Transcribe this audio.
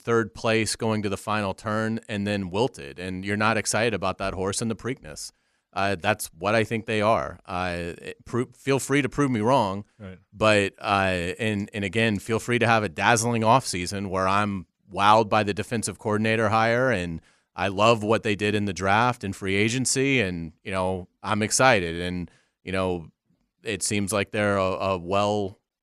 third place going to the final turn and then wilted and you're not excited about that horse and the preakness uh, that's what I think they are. Uh, it, pro- feel free to prove me wrong, right. but uh, and and again, feel free to have a dazzling off season where I'm wowed by the defensive coordinator hire and I love what they did in the draft and free agency and you know I'm excited and you know it seems like they're a, a well